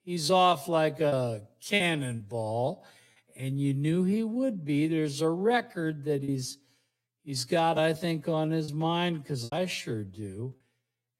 he's off like a cannonball and you knew he would be there's a record that he's he's got i think on his mind because i sure do